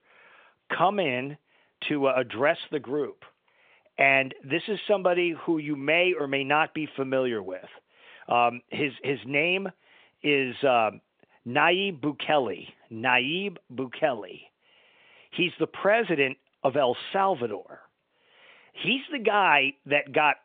come in to uh, address the group. And this is somebody who you may or may not be familiar with. Um, his his name is... Uh, Nayib Bukele, Nayib Bukele. He's the president of El Salvador. He's the guy that got